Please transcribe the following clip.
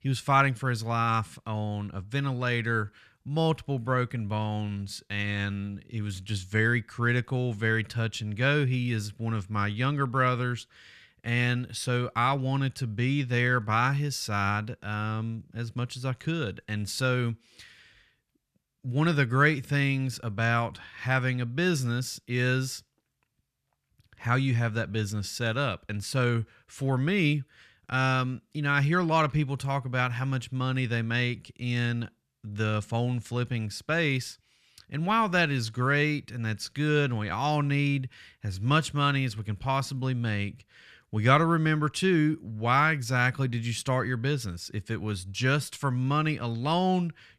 he was fighting for his life on a ventilator. Multiple broken bones, and he was just very critical, very touch and go. He is one of my younger brothers, and so I wanted to be there by his side um, as much as I could. And so, one of the great things about having a business is how you have that business set up. And so, for me, um, you know, I hear a lot of people talk about how much money they make in. The phone flipping space, and while that is great and that's good, and we all need as much money as we can possibly make, we got to remember too why exactly did you start your business? If it was just for money alone,